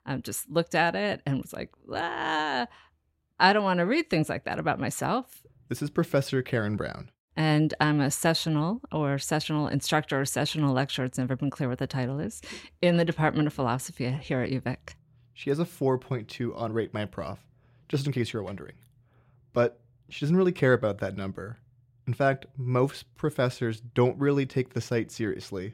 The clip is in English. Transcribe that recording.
I just looked at it and was like, ah, I don't want to read things like that about myself. This is Professor Karen Brown. And I'm a sessional or sessional instructor or sessional lecturer. It's never been clear what the title is in the Department of Philosophy here at UVic. She has a 4.2 on rate, my prof, just in case you're wondering. But she doesn't really care about that number. In fact, most professors don't really take the site seriously,